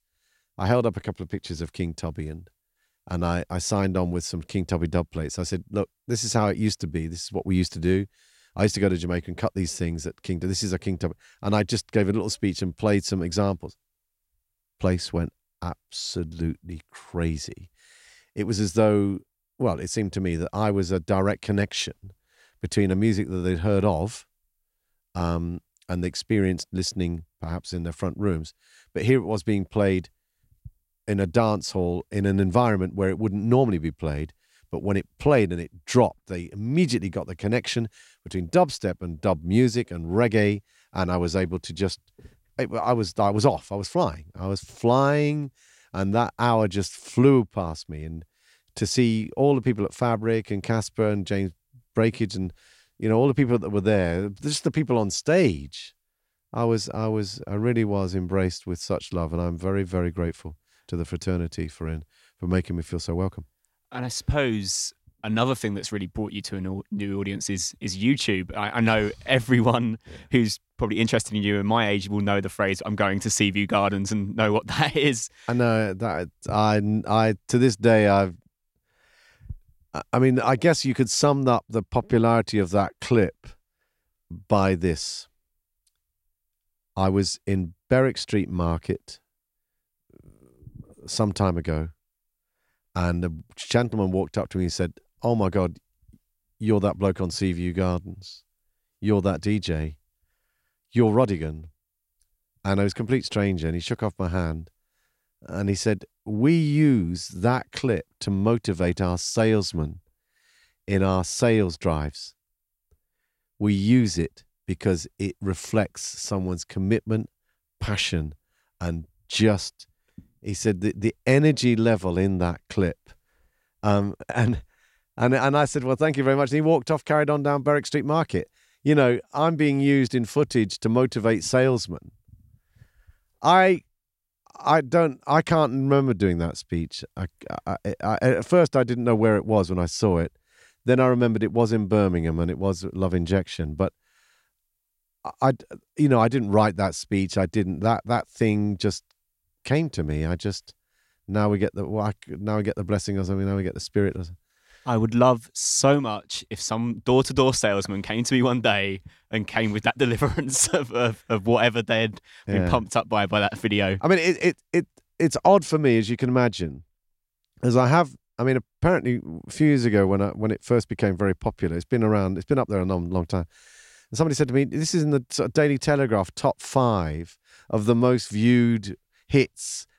I held up a couple of pictures of King Tubby and. And I, I signed on with some King Tubby dub plates. I said, Look, this is how it used to be. This is what we used to do. I used to go to Jamaica and cut these things at King Tubby. This is a King Tubby. And I just gave a little speech and played some examples. Place went absolutely crazy. It was as though, well, it seemed to me that I was a direct connection between a music that they'd heard of um, and the experience listening, perhaps in their front rooms. But here it was being played. In a dance hall, in an environment where it wouldn't normally be played, but when it played and it dropped, they immediately got the connection between dubstep and dub music and reggae, and I was able to just, it, I was, I was off, I was flying, I was flying, and that hour just flew past me. And to see all the people at Fabric and Casper and James Breakage and you know all the people that were there, just the people on stage, I was, I was, I really was embraced with such love, and I'm very, very grateful. To the fraternity for in for making me feel so welcome, and I suppose another thing that's really brought you to a new audience is, is YouTube. I, I know everyone who's probably interested in you in my age will know the phrase "I'm going to Seaview Gardens" and know what that is. I know that I I to this day I've. I mean, I guess you could sum up the popularity of that clip by this. I was in Berwick Street Market. Some time ago, and a gentleman walked up to me and said, Oh my God, you're that bloke on Seaview Gardens. You're that DJ. You're Rodigan. And I was a complete stranger, and he shook off my hand. And he said, We use that clip to motivate our salesmen in our sales drives. We use it because it reflects someone's commitment, passion, and just he said the, the energy level in that clip um, and and and i said well thank you very much and he walked off carried on down berwick street market you know i'm being used in footage to motivate salesmen i i don't i can't remember doing that speech i, I, I at first i didn't know where it was when i saw it then i remembered it was in birmingham and it was love injection but i you know i didn't write that speech i didn't that that thing just Came to me. I just now we get the well, I, now we get the blessing or now we get the spirit. I would love so much if some door to door salesman came to me one day and came with that deliverance of, of, of whatever they'd yeah. been pumped up by by that video. I mean, it, it it it's odd for me, as you can imagine, as I have. I mean, apparently a few years ago when I, when it first became very popular, it's been around. It's been up there a long long time. And somebody said to me, "This is in the sort of Daily Telegraph top five of the most viewed." Hits